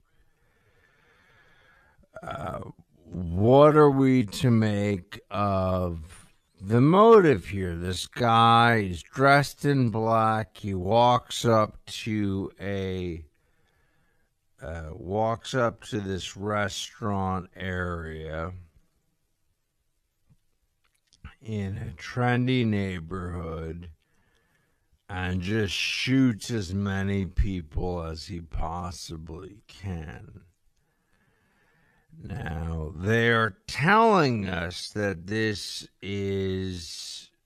uh, what are we to make of? The motive here, this guy is dressed in black, he walks up, to a, uh, walks up to this restaurant area in a trendy neighborhood and just shoots as many people as he possibly can. Now, they are telling us that this is